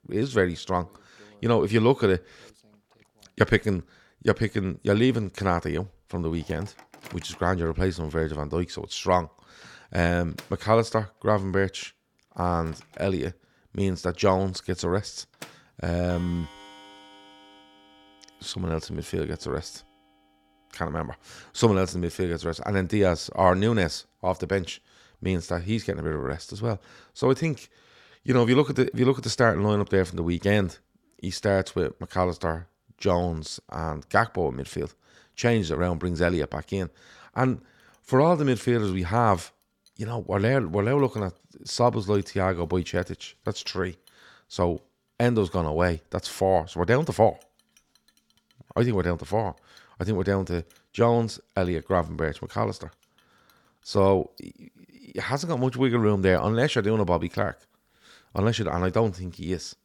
is very strong, you know. If you look at it, you're picking, you're picking, you leaving Canada from the weekend, which is grand. Your replacement, Virgil Van Dijk, so it's strong. Um, McAllister, Gravenberch, and Elliot means that Jones gets a rest. Um, someone else in midfield gets a rest. Can't remember. Someone else in midfield gets a rest. And then Diaz or Nunes off the bench means that he's getting a bit of a rest as well. So I think, you know, if you look at the if you look at the starting lineup there from the weekend, he starts with McAllister, Jones and Gakpo in midfield, changes it around, brings Elliot back in. And for all the midfielders we have, you know, we're there, we're now looking at Sabersloy, like Tiago, Boychetch. that's three. So Endo's gone away. That's four. So we're down to four. I think we're down to four. I think we're down to Jones, Elliot, Gravenberch, McAllister. So he hasn't got much wiggle room there, unless you're doing a Bobby Clark. Unless you and I don't think he is.